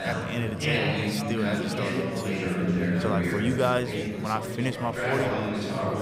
at the end of the table, and it still hasn't started on the TV. So like for you guys, when I finished my forty,